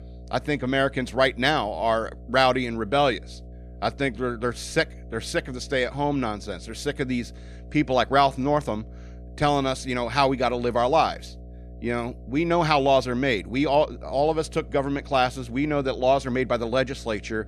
I think Americans right now are rowdy and rebellious. I think they're they're sick. They're sick of the stay-at-home nonsense. They're sick of these people like Ralph Northam telling us, you know, how we got to live our lives. You know, we know how laws are made. We all all of us took government classes. We know that laws are made by the legislature,